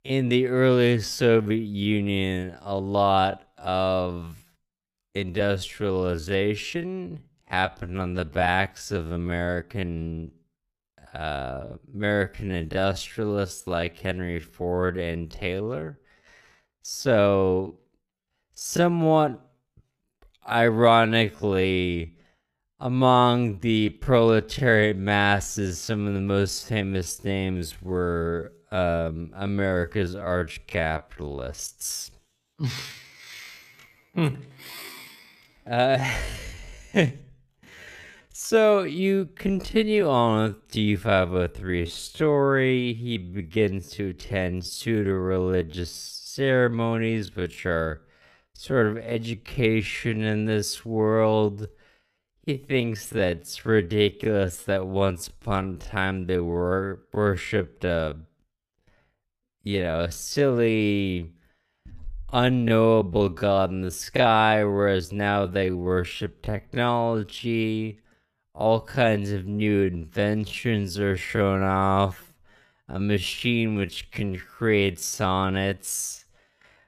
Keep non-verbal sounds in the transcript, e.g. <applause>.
in the early Soviet Union, a lot of industrialization happened on the backs of American uh, American industrialists like Henry Ford and Taylor. So somewhat. Ironically, among the proletariat masses, some of the most famous names were um, America's arch capitalists. <laughs> uh, <laughs> so you continue on with D503's story. He begins to attend pseudo-religious ceremonies, which are sort of education in this world. He thinks that it's ridiculous that once upon a time they wor- worshipped a, you know, a silly, unknowable God in the sky, whereas now they worship technology. All kinds of new inventions are shown off, a machine which can create sonnets.